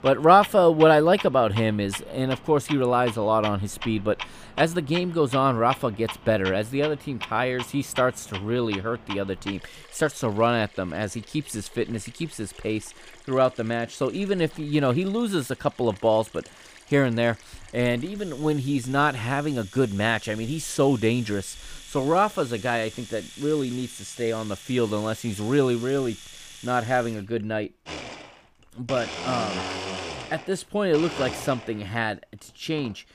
But Rafa, what I like about him is and of course he relies a lot on his speed, but as the game goes on Rafa gets better. As the other team tires, he starts to really hurt the other team. He starts to run at them as he keeps his fitness, he keeps his pace throughout the match. So even if he, you know, he loses a couple of balls but here and there and even when he's not having a good match. I mean, he's so dangerous. So Rafa's a guy I think that really needs to stay on the field unless he's really really not having a good night. But um, at this point, it looked like something had to change.